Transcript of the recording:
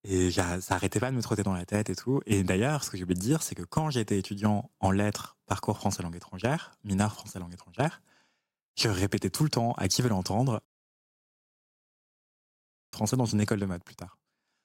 et ça arrêtait pas de me trotter dans la tête et tout. Et d'ailleurs, ce que j'ai oublié de dire, c'est que quand j'étais étudiant en lettres parcours français-langue étrangère, mineur français-langue étrangère, je répétais tout le temps à qui veut l'entendre français dans une école de mode plus tard.